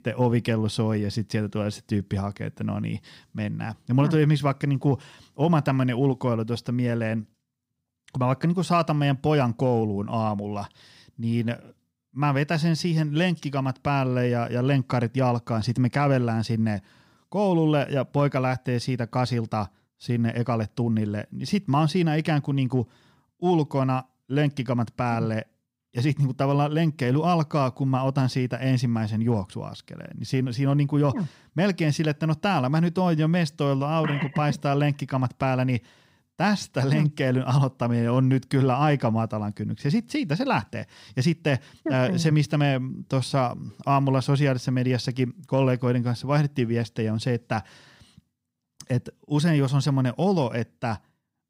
ovikello soi ja sitten sieltä tulee se tyyppi hakee, että no niin, mennään. Ja mulla tuli mm. vaikka niinku oma tämmöinen ulkoilu mieleen, kun mä vaikka niinku saatan meidän pojan kouluun aamulla, niin mä vetäsen siihen lenkkikamat päälle ja, ja, lenkkarit jalkaan, sitten me kävellään sinne koululle ja poika lähtee siitä kasilta sinne ekalle tunnille, niin sitten mä oon siinä ikään kuin niinku – ulkona lenkkikamat päälle ja sitten niinku tavallaan lenkkeily alkaa, kun mä otan siitä ensimmäisen juoksuaskeleen. Niin siinä, siinä on niinku jo Joo. melkein sille, että no täällä mä nyt oon jo mestoilla, aurinko paistaa lenkkikamat päällä, niin tästä lenkkeilyn aloittaminen on nyt kyllä aika matalan kynnyksen. Siitä se lähtee. Ja sitten äh, se, mistä me tuossa aamulla sosiaalisessa mediassakin kollegoiden kanssa vaihdettiin viestejä, on se, että, että usein jos on semmoinen olo, että